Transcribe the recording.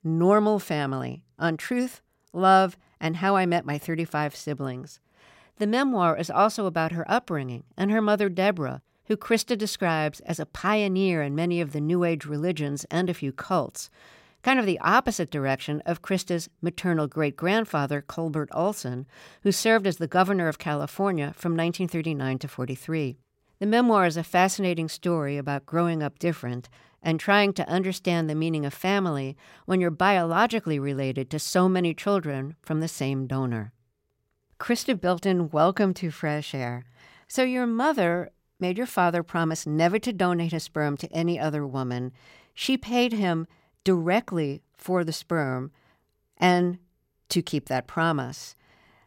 Normal Family on Truth, Love, and How I Met My 35 Siblings. The memoir is also about her upbringing and her mother, Deborah, who Krista describes as a pioneer in many of the New Age religions and a few cults, kind of the opposite direction of Krista's maternal great grandfather, Colbert Olson, who served as the governor of California from 1939 to 43. The memoir is a fascinating story about growing up different. And trying to understand the meaning of family when you're biologically related to so many children from the same donor. Krista Bilton, welcome to Fresh Air. So, your mother made your father promise never to donate a sperm to any other woman. She paid him directly for the sperm and to keep that promise.